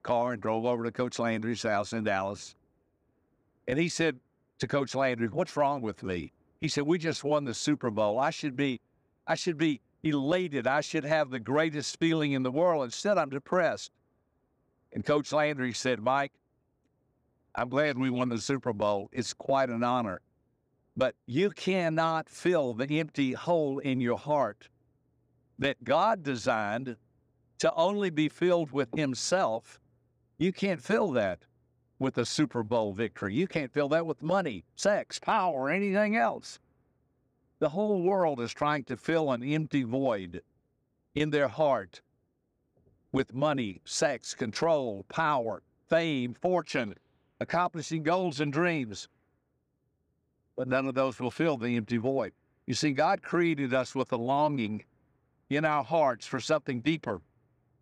car and drove over to Coach Landry's house in Dallas. And he said to Coach Landry, What's wrong with me? He said, We just won the Super Bowl. I should be, I should be elated. I should have the greatest feeling in the world. Instead, I'm depressed. And Coach Landry said, Mike, I'm glad we won the Super Bowl. It's quite an honor. But you cannot fill the empty hole in your heart that God designed to only be filled with Himself. You can't fill that with a Super Bowl victory. You can't fill that with money, sex, power, or anything else. The whole world is trying to fill an empty void in their heart. With money, sex, control, power, fame, fortune, accomplishing goals and dreams. But none of those will fill the empty void. You see, God created us with a longing in our hearts for something deeper.